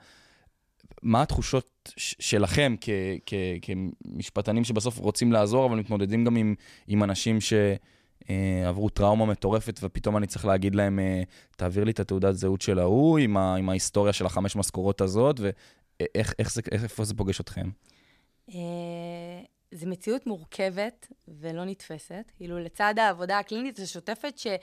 מה התחושות שלכם כ- כ- כמשפטנים שבסוף רוצים לעזור, אבל מתמודדים גם עם, עם אנשים ש... Eh, עברו טראומה מטורפת, ופתאום אני צריך להגיד להם, eh, תעביר לי את התעודת זהות של ההוא עם, עם ההיסטוריה של החמש משכורות הזאת, ואיפה זה פוגש אתכם? Eh, זו מציאות מורכבת ולא נתפסת. כאילו, לצד העבודה הקלינית, זה שוטפת